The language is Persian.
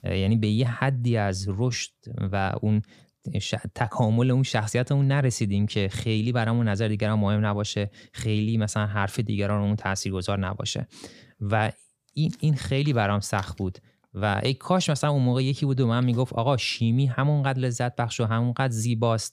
یعنی به یه حدی از رشد و اون تکامل اون شخصیت اون نرسیدیم که خیلی برامون نظر دیگران مهم نباشه خیلی مثلا حرف دیگران رو اون تاثیرگذار نباشه و این این خیلی برام سخت بود و ای کاش مثلا اون موقع یکی بود و من میگفت آقا شیمی همونقدر لذت بخش و همونقدر